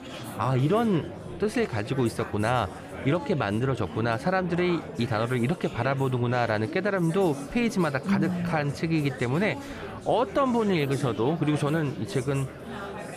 아, 이런, 뜻을 가지고 있었구나 이렇게 만들어졌구나 사람들이이 단어를 이렇게 바라보는구나라는 깨달음도 페이지마다 가득한 음. 책이기 때문에 어떤 분이 읽으셔도 그리고 저는 이 책은